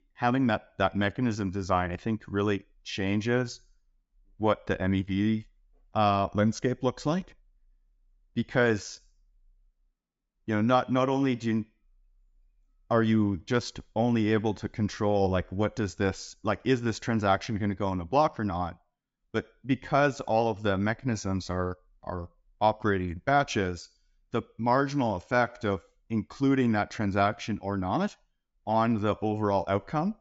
having that that mechanism design, I think, really changes what the MEV uh, landscape looks like because. You know, not not only do you, are you just only able to control like what does this like is this transaction going to go on a block or not, but because all of the mechanisms are are operating batches, the marginal effect of including that transaction or not on the overall outcome